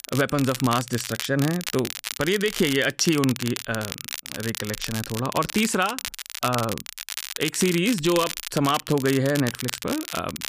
weapons of mass destruction है तो पर ये देखिए ये अच्छी उनकी uh, रिकलेक्शन है थोड़ा और तीसरा uh, एक सीरीज जो अब समाप्त हो गई है नेटफ्लिक्स पर